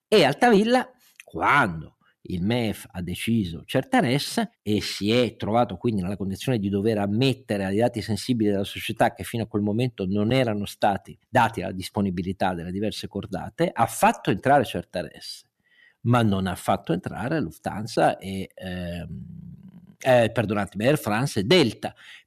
E Altavilla... Quando il MEF ha deciso Certaresse e si è trovato quindi nella condizione di dover ammettere ai dati sensibili della società che fino a quel momento non erano stati dati alla disponibilità delle diverse cordate, ha fatto entrare Certaresse, ma non ha fatto entrare Lufthansa e ehm, eh, Air France e Delta.